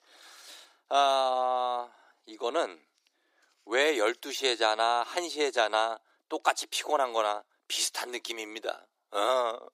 아, 이거는 왜 12시에 자나, 1시에 자나, 똑같이 피곤한 거나, 비슷한 느낌입니다. 아.